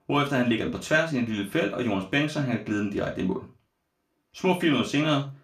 Hvorefter han ligger den på tværs i et lille felt, og Jonas Bengtsson kan glide den direkte i mål. Små fire 400 senere,